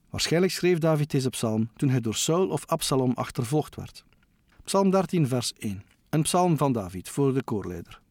Waarschijnlijk schreef David deze psalm toen hij door Saul of Absalom achtervolgd werd. Psalm 13, vers 1. Een psalm van David voor de koorleider.